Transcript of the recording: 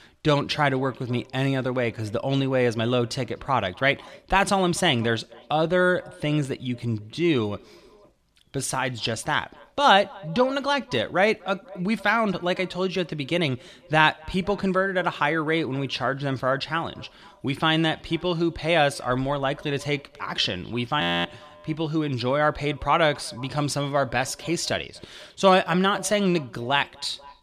don't try to work with me any other way because the only way is my low ticket product. Right? That's all I'm saying. There's other things that you can do besides just that, but don't neglect it. Right? Uh, we found, like I told you at the beginning, that people converted at a higher rate when we charge them for our challenge. We find that people who pay us are more likely to take action. We find that. People who enjoy our paid products become some of our best case studies. So, I'm not saying neglect